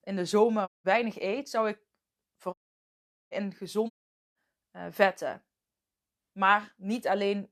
in de zomer weinig eet, zou ik vooral zoeken in gezonde uh, vetten. Maar niet alleen